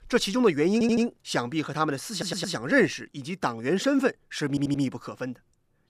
这其中的原因，想必和他们的思想认识以及党员身份是密不可分的。